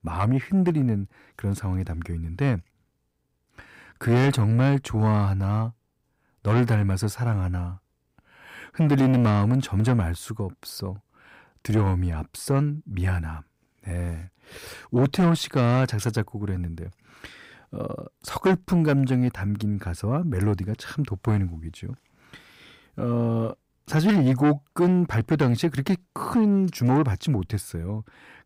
마음이 흔들리는 그런 상황이 담겨 있는데 그앨 정말 좋아하나? 너를 닮아서 사랑하나? 흔들리는 마음은 점점 알 수가 없어. 두려움이 앞선 미안함. 네, 오태호 씨가 작사 작곡을 했는데요. 어, 서글픈 감정이 담긴 가사와 멜로디가 참 돋보이는 곡이죠. 어, 사실 이 곡은 발표 당시에 그렇게 큰 주목을 받지 못했어요.